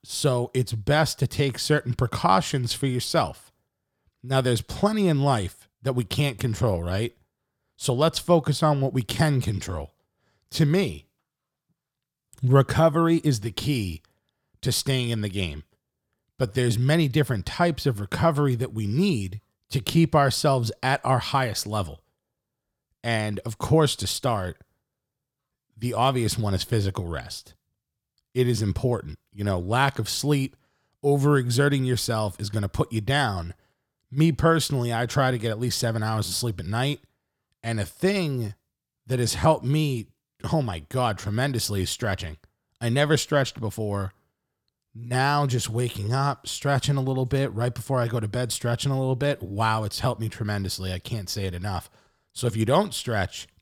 So it's best to take certain precautions for yourself. Now there's plenty in life that we can't control, right? So let's focus on what we can control. To me, recovery is the key to staying in the game. But there's many different types of recovery that we need. To keep ourselves at our highest level. And of course, to start, the obvious one is physical rest. It is important. You know, lack of sleep, overexerting yourself is gonna put you down. Me personally, I try to get at least seven hours of sleep at night. And a thing that has helped me, oh my God, tremendously is stretching. I never stretched before. Now, just waking up, stretching a little bit right before I go to bed, stretching a little bit. Wow, it's helped me tremendously. I can't say it enough. So, if you don't stretch,